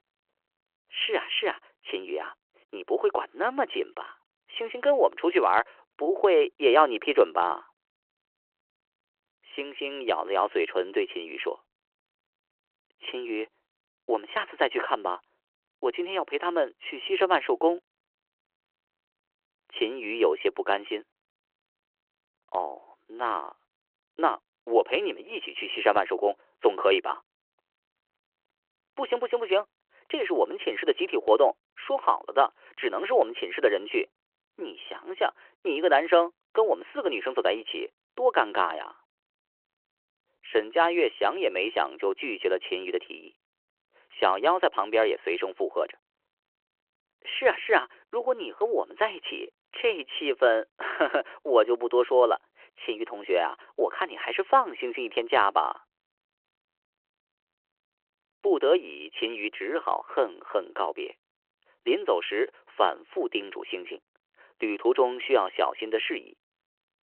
。是啊是啊，秦宇啊，你不会管那么紧吧？星星跟我们出去玩，不会也要你批准吧？星星咬了咬嘴唇，对秦宇说：“秦宇，我们下次再去看吧。”我今天要陪他们去西山万寿宫。秦宇有些不甘心。哦，那，那我陪你们一起去西山万寿宫总可以吧？不行，不行，不行！这是我们寝室的集体活动，说好了的，只能是我们寝室的人去。你想想，你一个男生跟我们四个女生走在一起，多尴尬呀！沈佳月想也没想就拒绝了秦宇的提议。小妖在旁边也随声附和着：“是啊，是啊，如果你和我们在一起，这气氛……我就不多说了。”秦宇同学啊，我看你还是放星星一天假吧。不得已，秦宇只好恨恨告别。临走时，反复叮嘱星星，旅途中需要小心的事宜